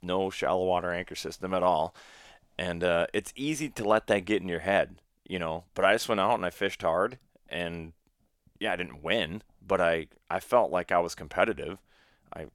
no shallow water anchor system at all. And uh, it's easy to let that get in your head. You know, but I just went out and I fished hard, and yeah, I didn't win. But I, I felt like I was competitive. I